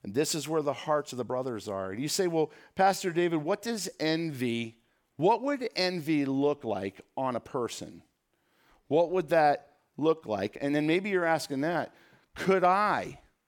and this is where the hearts of the brothers are and you say well pastor david what does envy what would envy look like on a person what would that look like and then maybe you're asking that could i